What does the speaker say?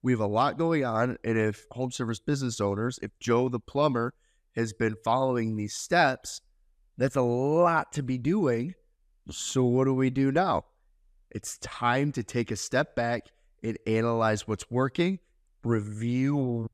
We have a lot going on, and if home service business owners, if Joe the plumber has been following these steps, that's a lot to be doing. So what do we do now? It's time to take a step back and analyze what's working, review